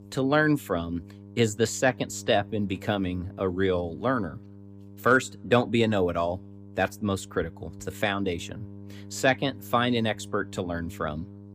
to learn from. Is the second step in becoming a real learner. First, don't be a know it all. That's the most critical, it's the foundation. Second, find an expert to learn from.